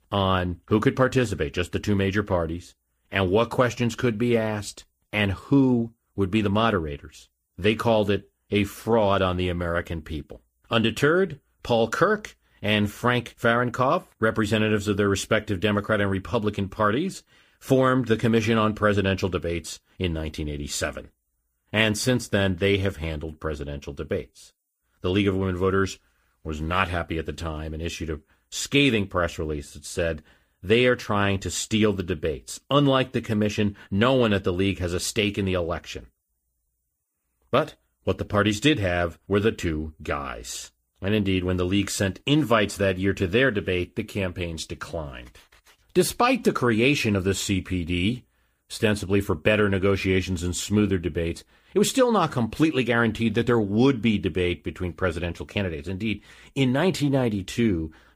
on who could participate, just the two major parties, and what questions could be asked, and who would be the moderators. They called it a fraud on the American people. Undeterred, Paul Kirk and Frank Farenkoff, representatives of their respective Democrat and Republican parties, formed the Commission on Presidential Debates in nineteen eighty seven. And since then they have handled presidential debates. The League of Women Voters was not happy at the time and issued a Scathing press release that said they are trying to steal the debates. Unlike the commission, no one at the league has a stake in the election. But what the parties did have were the two guys. And indeed, when the league sent invites that year to their debate, the campaigns declined. Despite the creation of the CPD, Ostensibly for better negotiations and smoother debates, it was still not completely guaranteed that there would be debate between presidential candidates. Indeed, in 1992,